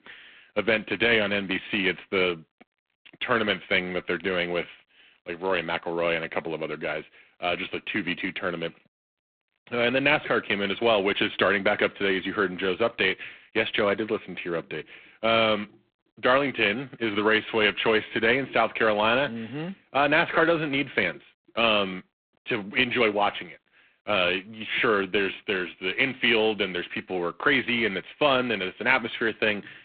event today on NBC. It's the tournament thing that they're doing with like Rory McIlroy and a couple of other guys. Uh, just a two v two tournament. Uh, and then NASCAR came in as well, which is starting back up today, as you heard in Joe's update. Yes, Joe, I did listen to your update. Um, darlington is the raceway of choice today in south carolina mm-hmm. uh, nascar doesn't need fans um, to enjoy watching it uh, sure there's there's the infield and there's people who are crazy and it's fun and it's an atmosphere thing